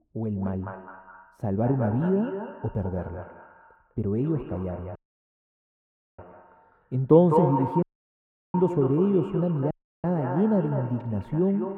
o el mal, salvar una vida o perderla? Pero ellos callaron. Entonces dirigiendo sobre ellos una mirada llena de indignación